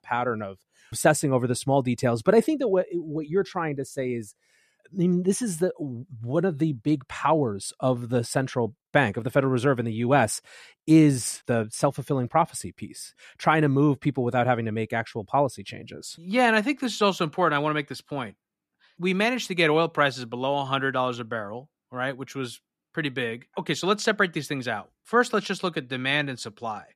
pattern of obsessing over the small details. But I think that what what you're trying to say is. I mean, this is the one of the big powers of the central bank of the Federal Reserve in the U.S. is the self fulfilling prophecy piece, trying to move people without having to make actual policy changes. Yeah, and I think this is also important. I want to make this point. We managed to get oil prices below one hundred dollars a barrel, right? Which was pretty big. Okay, so let's separate these things out. First, let's just look at demand and supply.